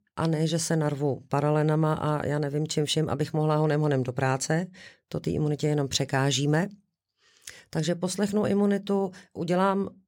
a ne, že se narvu paralenama a já nevím čím vším, abych mohla ho nemonem do práce. To ty imunitě jenom překážíme. Takže poslechnu imunitu, udělám